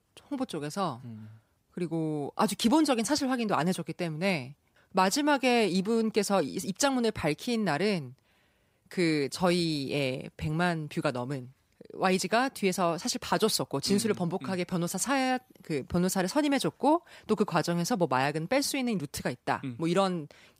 홍보 쪽에서. 음. 그리고 아주 기본적인 사실 확인도 안해 줬기 때문에 마지막에 이분께서 입장문을 밝힌 날은 그 저희의 100만 뷰가 넘은 YG가 뒤에서 사실 봐줬었고 진술을 번복하게 변호사 사야 그 변호사를 선임해줬고 또그 과정에서 뭐 마약은 뺄수 있는 루트가 있다 뭐 이런